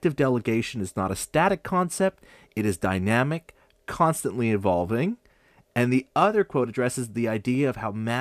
delegation is not a static concept, it is dynamic, constantly evolving. And the other quote addresses the idea of how